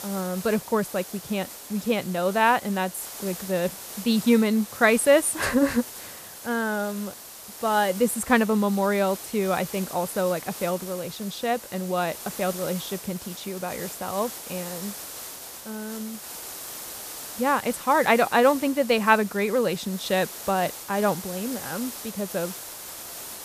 Um but of course like we can't we can't know that and that's like the the human crisis. um but this is kind of a memorial to i think also like a failed relationship and what a failed relationship can teach you about yourself and um yeah it's hard i don't i don't think that they have a great relationship but i don't blame them because of